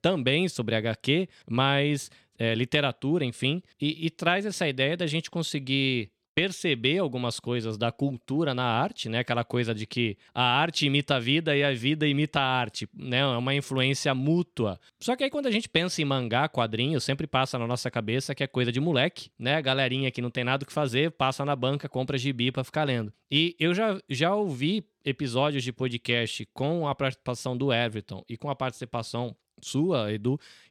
também sobre HQ, mas é, literatura, enfim, e, e traz essa ideia da gente conseguir perceber algumas coisas da cultura na arte, né, aquela coisa de que a arte imita a vida e a vida imita a arte, né, é uma influência mútua. Só que aí quando a gente pensa em mangá, quadrinhos, sempre passa na nossa cabeça que é coisa de moleque, né, galerinha que não tem nada o que fazer, passa na banca, compra gibi pra ficar lendo. E eu já, já ouvi episódios de podcast com a participação do Everton e com a participação sua, Edu,